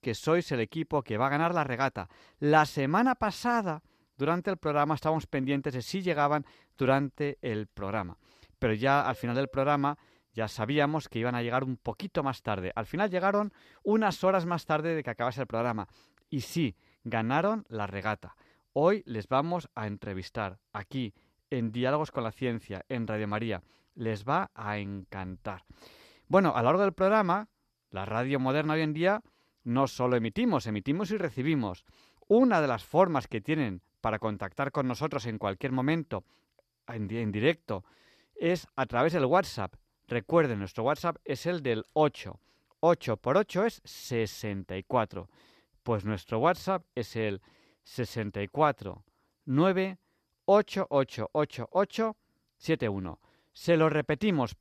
que sois el equipo que va a ganar la regata. La semana pasada, durante el programa, estábamos pendientes de si llegaban durante el programa. Pero ya al final del programa, ya sabíamos que iban a llegar un poquito más tarde. Al final llegaron unas horas más tarde de que acabase el programa. Y sí, ganaron la regata. Hoy les vamos a entrevistar aquí, en Diálogos con la Ciencia, en Radio María. Les va a encantar. Bueno, a lo largo del programa, la Radio Moderna Hoy en Día no solo emitimos, emitimos y recibimos. Una de las formas que tienen para contactar con nosotros en cualquier momento en, en directo es a través del WhatsApp. Recuerden, nuestro WhatsApp es el del 8 8 por 8 es 64. Pues nuestro WhatsApp es el 64 9 uno. Se lo repetimos